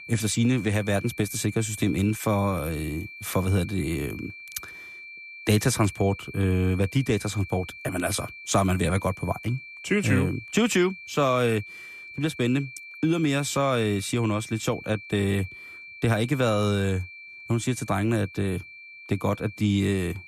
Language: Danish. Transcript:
efter sine vil have verdens bedste sikkerhedssystem inden for, for hvad hedder det, datatransport, øh, værdidatatransport, jamen altså, så er man ved at være godt på vej, ikke? 2020. Æ, 2020, så øh, det bliver spændende. Ydermere så øh, siger hun også lidt sjovt, at øh, det har ikke været, øh, hun siger til drengene, at øh, det er godt, at de,